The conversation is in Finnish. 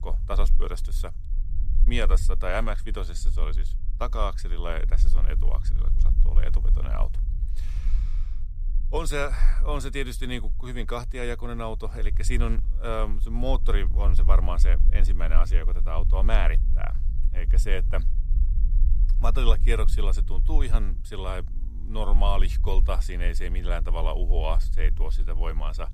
tasauspyörästössä Mietassa tai MX-vitosessa se oli siis taka ja tässä se on etuakselilla, kun saattoi olla etuvetoinen auto. On se, on se tietysti niin kuin hyvin kahtiajakoinen auto, eli siinä on, se moottori on se varmaan se ensimmäinen asia, joka tätä autoa määrittää. Eli se, että matalilla kierroksilla se tuntuu ihan normaalihkolta, siinä ei se ei millään tavalla uhoa, se ei tuo sitä voimaansa